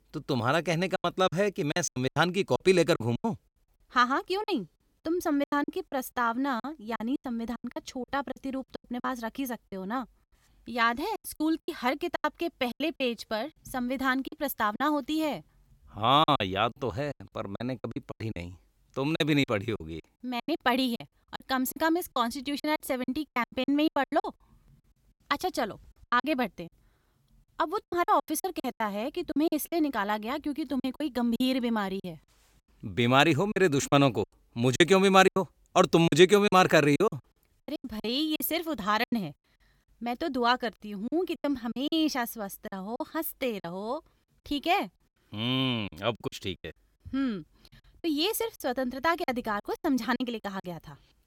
तो तुम्हारा कहने का मतलब है कि मैं संविधान की कॉपी लेकर घूमू हाँ हाँ क्यों नहीं तुम संविधान की प्रस्तावना यानी संविधान का छोटा प्रतिरूप तो अपने पास रखी सकते हो ना? याद है स्कूल की हर किताब के पहले पेज पर संविधान की प्रस्तावना होती है हाँ याद तो है पर मैंने कभी पढ़ी नहीं तुमने भी नहीं पढ़ी होगी मैंने पढ़ी है और कम लो अच्छा चलो आगे बढ़ते अब वो तुम्हारा ऑफिसर कहता है कि तुम्हें इसलिए निकाला गया क्योंकि तुम्हें कोई गंभीर बीमारी है बीमारी बीमारी हो हो हो मेरे दुश्मनों को मुझे क्यों हो? और तुम मुझे क्यों क्यों और तुम बीमार कर रही हो? अरे भाई ये सिर्फ उदाहरण है मैं तो दुआ करती हूं कि तुम हमेशा स्वस्थ रहो हंसते रहो ठीक है अब कुछ ठीक है तो ये सिर्फ स्वतंत्रता के अधिकार को समझाने के लिए कहा गया था